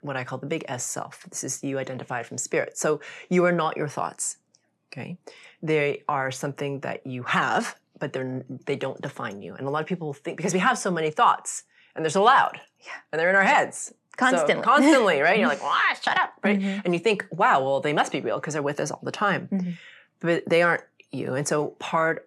What I call the big S self. This is you identified from spirit. So you are not your thoughts, okay? They are something that you have, but they are they don't define you. And a lot of people think, because we have so many thoughts, and they're so loud, yeah. and they're in our heads constantly. So, constantly, right? And you're like, wow, shut up, right? Mm-hmm. And you think, wow, well, they must be real because they're with us all the time. Mm-hmm. But they aren't you. And so part